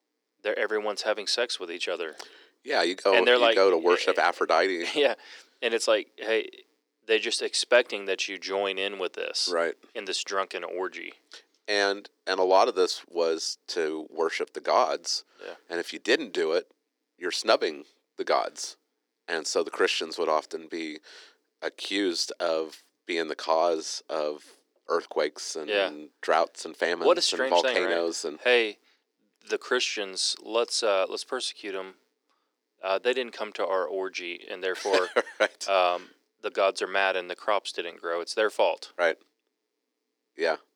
they're, everyone's having sex with each other. Yeah, you go and they're you like, "Go to worship yeah, Aphrodite." yeah, and it's like, hey, they're just expecting that you join in with this, right in this drunken orgy and and a lot of this was to worship the gods, yeah. and if you didn't do it, you're snubbing the gods and so the christians would often be accused of being the cause of earthquakes and yeah. droughts and famines what a strange and volcanoes thing, right? and, hey the christians let's, uh, let's persecute them uh, they didn't come to our orgy and therefore right? um, the gods are mad and the crops didn't grow it's their fault right yeah,